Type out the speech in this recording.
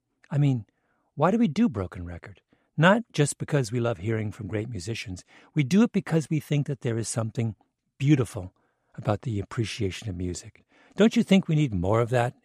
I mean, why do we do Broken Record? Not just because we love hearing from great musicians. We do it because we think that there is something beautiful about the appreciation of music. Don't you think we need more of that